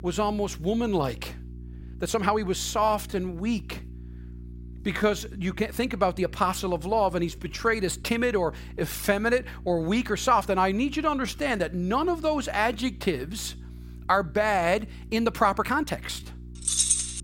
was almost womanlike, that somehow he was soft and weak. Because you can't think about the apostle of love, and he's portrayed as timid or effeminate or weak or soft. And I need you to understand that none of those adjectives are bad in the proper context.